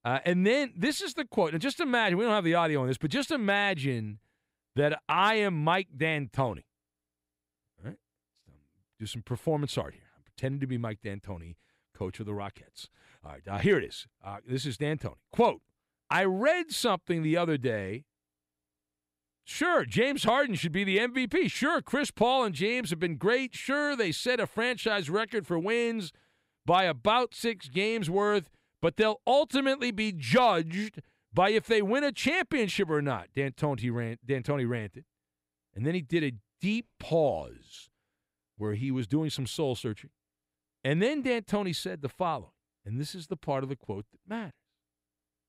Uh, and then this is the quote. Now, just imagine we don't have the audio on this, but just imagine. That I am Mike Dantoni. All right. So, Do some performance art here. I'm pretending to be Mike Dantoni, coach of the Rockets. All right. Uh, here it is. Uh, this is Dantoni. Quote I read something the other day. Sure, James Harden should be the MVP. Sure, Chris Paul and James have been great. Sure, they set a franchise record for wins by about six games worth, but they'll ultimately be judged. By if they win a championship or not, Dan Tony rant, ranted, and then he did a deep pause where he was doing some soul searching. And then Dan Tony said the following, and this is the part of the quote that matters.